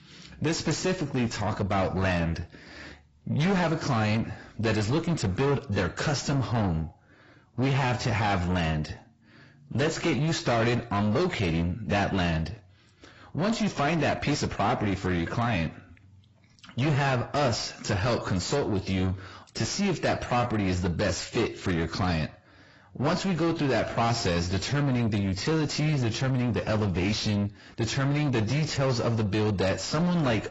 This specifically talk about land. You have a client that is looking to build their custom home. We have to have land. Let's get you started on locating that land. Once you find that piece of property for your client, you have us to help consult with you to see if that property is the best fit for your client. Once we go through that process, determining the utilities, determining the elevation, determining the details of the build that someone like